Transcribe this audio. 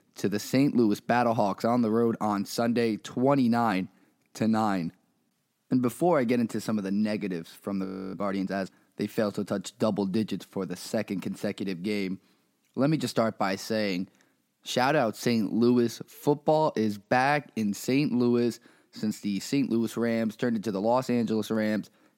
to the St. Louis Battlehawks on the road on Sunday, 29-9. And before I get into some of the negatives from the Guardians as they fail to touch double digits for the second consecutive game, let me just start by saying, shout-out St. Louis. Football is back in St. Louis since the St. Louis Rams turned into the Los Angeles Rams.